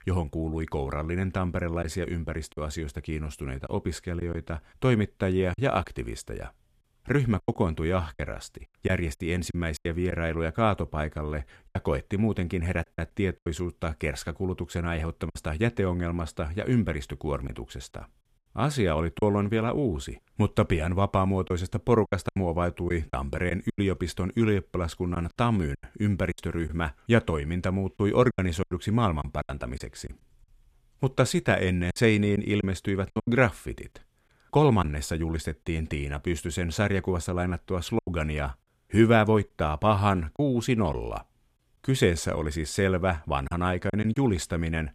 johon kuului kourallinen tamperelaisia ympäristöasioista kiinnostuneita opiskelijoita, toimittajia ja aktivisteja. Ryhmä kokoontui ahkerasti, järjesti ensimmäisiä vierailuja kaatopaikalle ja koetti muutenkin herättää tietoisuutta kerskakulutuksen aiheuttamasta jäteongelmasta ja ympäristökuormituksesta. Asia oli tuolloin vielä uusi, mutta pian vapaamuotoisesta porukasta muovautui Tampereen yliopiston ylioppilaskunnan Tamyn ympäristöryhmä ja toiminta muuttui organisoiduksi maailman parantamiseksi. Mutta sitä ennen seiniin ilmestyivät nuo graffitit, Kolmannessa julistettiin Tiina pystysen sarjakuvassa lainattua slogania Hyvä voittaa pahan 6-0. Kyseessä oli siis selvä vanhanaikainen julistaminen